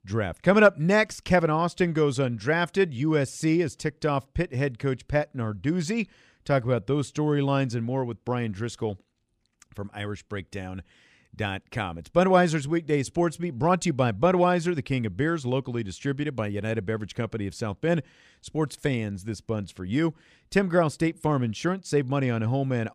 Draft. Coming up next, Kevin Austin goes undrafted. USC has ticked off pit head coach Pat Narduzzi. Talk about those storylines and more with Brian Driscoll from IrishBreakdown.com. It's Budweiser's Weekday Sports Meet brought to you by Budweiser, the King of Beers, locally distributed by United Beverage Company of South Bend. Sports fans, this bun's for you. Tim Grau, State Farm Insurance. Save money on home and